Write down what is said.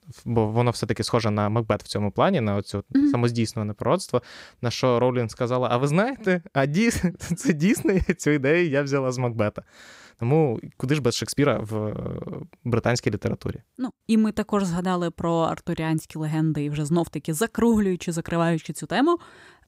бо воно все-таки схоже на Макбет в цьому плані, на цю uh-huh. самоздійснене пророцтво. На що Роулінг сказала: А ви знаєте, а ді... це дійсно цю ідею? Я взяла з Макбета. Тому куди ж без Шекспіра в британській літературі? Ну, і ми також згадали про артуріанські легенди і вже знов-таки закруглюючи, закриваючи цю тему,